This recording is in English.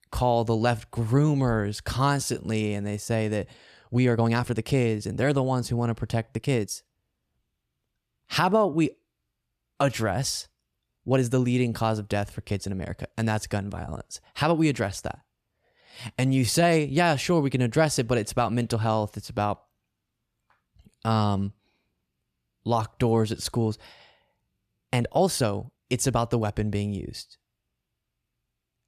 call the left groomers constantly. And they say that we are going after the kids and they're the ones who want to protect the kids. How about we address what is the leading cause of death for kids in America? And that's gun violence. How about we address that? And you say, yeah, sure, we can address it, but it's about mental health. It's about, um lock doors at schools and also it's about the weapon being used